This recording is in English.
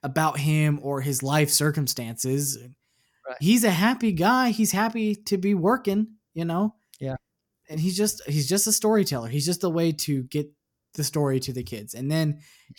about him or his life circumstances. Right. He's a happy guy. He's happy to be working, you know. Yeah, and he's just he's just a storyteller. He's just a way to get the story to the kids. And then